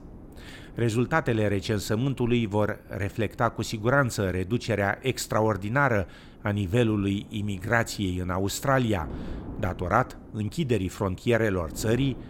Rezultatele recensământului vor reflecta cu siguranță reducerea extraordinară a nivelului imigrației în Australia, datorat închiderii frontierelor țării,